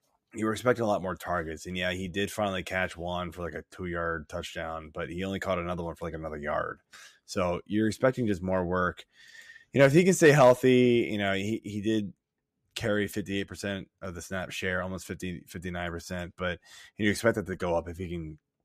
You were expecting a lot more targets, and yeah, he did finally catch one for like a two-yard touchdown. But he only caught another one for like another yard. So you're expecting just more work. You know, if he can stay healthy, you know, he he did carry 58 percent of the snap share, almost fifty fifty-nine percent. But you expect that to go up if he can